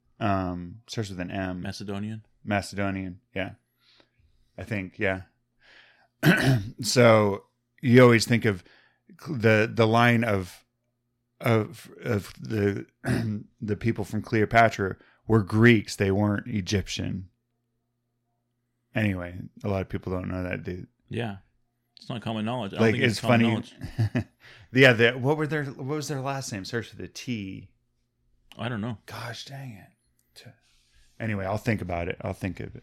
um starts with an m macedonian macedonian yeah i think yeah so you always think of the the line of of of the the people from cleopatra were Greeks, they weren't Egyptian. Anyway, a lot of people don't know that, dude. Yeah. It's not common knowledge. I don't like, think it's, it's common funny knowledge. yeah, the, what were their what was their last name? Search for the T. I don't know. Gosh dang it. Anyway, I'll think about it. I'll think of